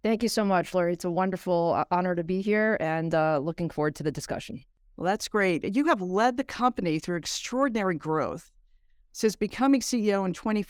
Thank you so much, Laurie. It's a wonderful uh, honor to be here, and uh, looking forward to the discussion. Well, that's great. You have led the company through extraordinary growth since becoming CEO in